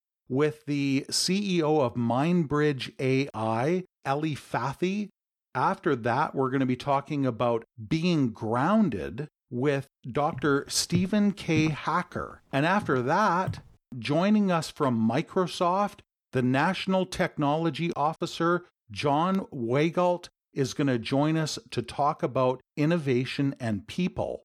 with the CEO of MindBridge AI, Ellie Fathy. After that, we're going to be talking about being grounded. With Dr. Stephen K. Hacker. And after that, joining us from Microsoft, the National Technology Officer John Weigelt is going to join us to talk about innovation and people.